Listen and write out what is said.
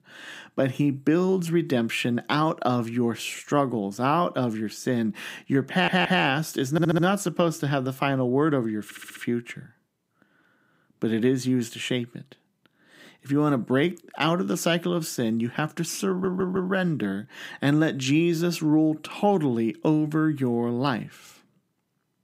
but he builds redemption out of your struggles, out of your sin. Your past is not supposed to have the final word over your future, but it is used to shape it. If you wanna break out of the cycle of sin, you have to surrender and let Jesus rule totally over your life.